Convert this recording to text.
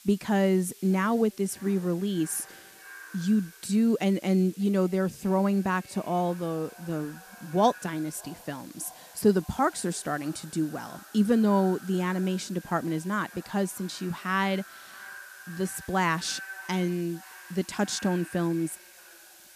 because now with this re-release you do, and, and you know they're throwing back to all the the Walt Dynasty films. So the parks are starting to do well, even though the animation department is not. Because since you had the Splash and the Touchstone films